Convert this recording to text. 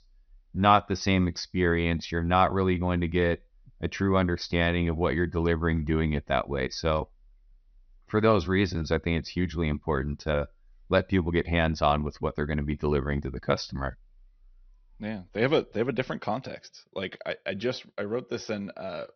not the same experience you're not really going to get a true understanding of what you're delivering doing it that way so for those reasons i think it's hugely important to let people get hands-on with what they're going to be delivering to the customer yeah they have a they have a different context like i i just i wrote this in